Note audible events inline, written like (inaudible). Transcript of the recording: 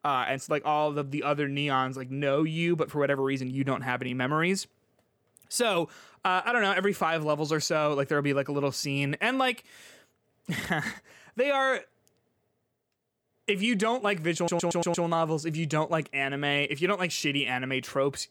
Uh, and it's like all of the other neons like know you, but for whatever reason, you don't have any memories. So, uh, I don't know. Every five levels or so, like, there'll be like a little scene. And, like, (laughs) they are. If you don't like visual novels, if you don't like anime, if you don't like shitty anime tropes,